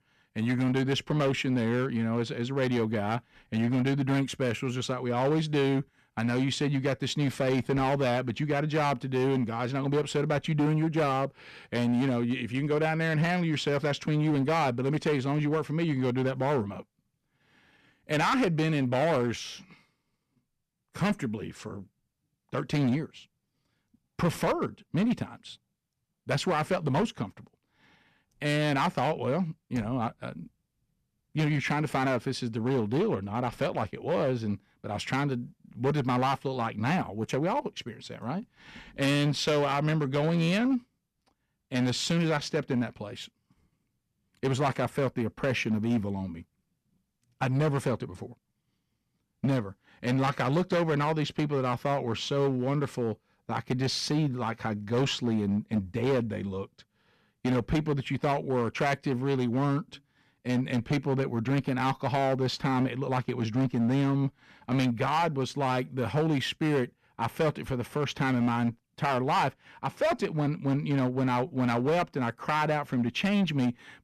and you're going to do this promotion there you know as, as a radio guy and you're going to do the drink specials just like we always do i know you said you got this new faith and all that but you got a job to do and god's not going to be upset about you doing your job and you know if you can go down there and handle yourself that's between you and god but let me tell you as long as you work for me you can go do that bar remote. And I had been in bars comfortably for thirteen years, preferred many times. That's where I felt the most comfortable. And I thought, well, you know, I, I, you know, you're trying to find out if this is the real deal or not. I felt like it was, and but I was trying to, what does my life look like now? Which we all experience that, right? And so I remember going in, and as soon as I stepped in that place, it was like I felt the oppression of evil on me. I'd never felt it before, never. And like I looked over, and all these people that I thought were so wonderful, I could just see like how ghostly and and dead they looked. You know, people that you thought were attractive really weren't, and and people that were drinking alcohol this time, it looked like it was drinking them. I mean, God was like the Holy Spirit. I felt it for the first time in my entire life. I felt it when when you know when I when I wept and I cried out for Him to change me.